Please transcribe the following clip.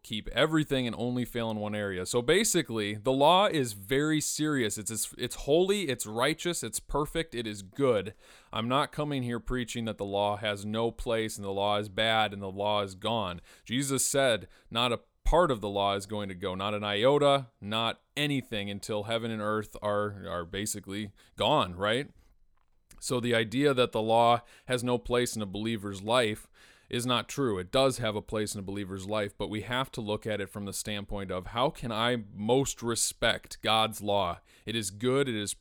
keep everything and only fail in one area. So basically, the law is very serious. It's, it's it's holy, it's righteous, it's perfect, it is good. I'm not coming here preaching that the law has no place and the law is bad and the law is gone. Jesus said not a part of the law is going to go, not an iota, not anything until heaven and earth are are basically gone, right? So the idea that the law has no place in a believer's life is not true. It does have a place in a believer's life, but we have to look at it from the standpoint of how can I most respect God's law? It is good, it is